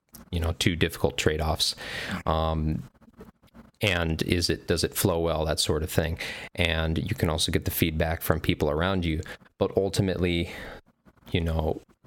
you know two difficult trade-offs um, and is it does it flow well that sort of thing and you can also get the feedback from people around you but ultimately you know